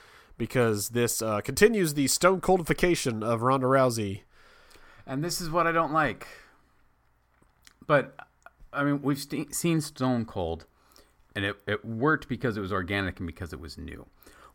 because this uh, continues the Stone Coldification of Ronda Rousey. And this is what I don't like. But, I mean, we've st- seen Stone Cold, and it, it worked because it was organic and because it was new.